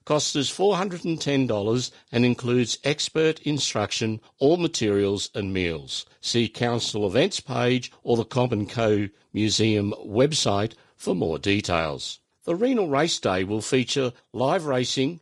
Cost is $410 and includes expert instruction, all materials, and meals. See Council Events page or the Cobb Co. Museum website for more details. The Renal Race Day will feature live racing,